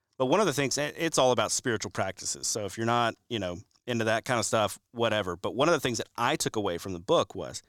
But one of the things it's all about spiritual practices. So if you're not, you know into that kind of stuff whatever but one of the things that i took away from the book was